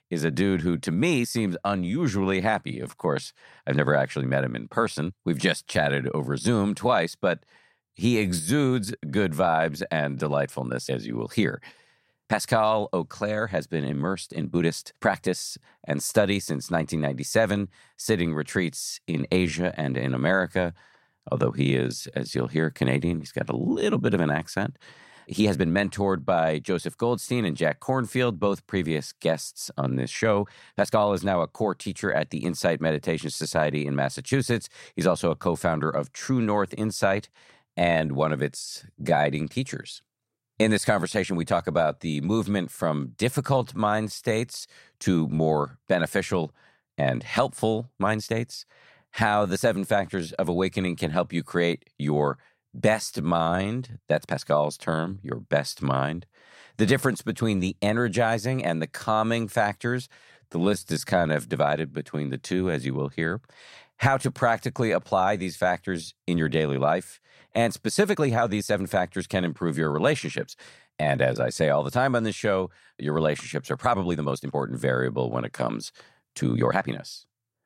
is a dude who, to me, seems unusually happy. Of course, I've never actually met him in person. We've just chatted over Zoom twice, but he exudes good vibes and delightfulness, as you will hear. Pascal O'Clair has been immersed in Buddhist practice and study since 1997, sitting retreats in Asia and in America although he is as you'll hear canadian he's got a little bit of an accent he has been mentored by joseph goldstein and jack cornfield both previous guests on this show pascal is now a core teacher at the insight meditation society in massachusetts he's also a co-founder of true north insight and one of its guiding teachers in this conversation we talk about the movement from difficult mind states to more beneficial and helpful mind states how the seven factors of awakening can help you create your best mind. That's Pascal's term, your best mind. The difference between the energizing and the calming factors. The list is kind of divided between the two, as you will hear. How to practically apply these factors in your daily life, and specifically how these seven factors can improve your relationships. And as I say all the time on this show, your relationships are probably the most important variable when it comes to your happiness.